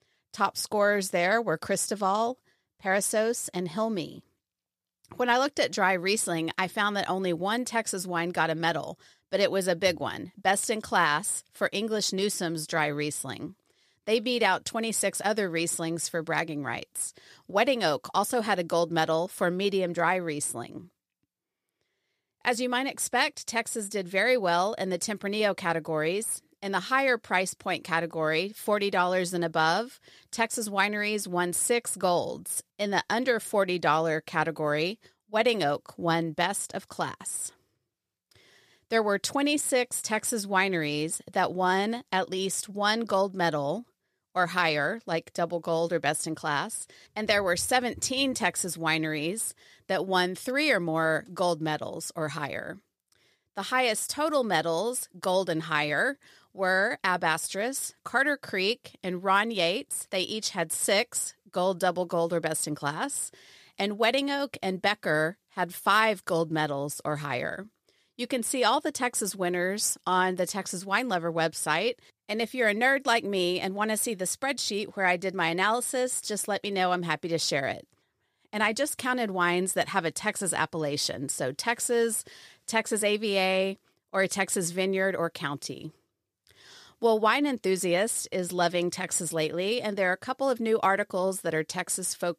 Top scorers there were Cristoval, Parasos, and Hilmi. When I looked at dry Riesling, I found that only one Texas wine got a medal, but it was a big one, best in class for English Newsom's dry Riesling. They beat out 26 other Rieslings for bragging rights. Wedding Oak also had a gold medal for medium dry Riesling. As you might expect, Texas did very well in the Tempranillo categories. In the higher price point category, $40 and above, Texas wineries won six golds. In the under $40 category, Wedding Oak won best of class. There were 26 Texas wineries that won at least one gold medal or higher, like double gold or best in class. And there were 17 Texas wineries that won three or more gold medals or higher. The highest total medals, gold and higher, were Abastris, Carter Creek, and Ron Yates. They each had six gold, double gold, or best in class. And Wedding Oak and Becker had five gold medals or higher. You can see all the Texas winners on the Texas Wine Lover website. And if you're a nerd like me and want to see the spreadsheet where I did my analysis, just let me know. I'm happy to share it. And I just counted wines that have a Texas appellation. So Texas, Texas AVA, or a Texas vineyard or county. Well, Wine Enthusiast is loving Texas lately, and there are a couple of new articles that are Texas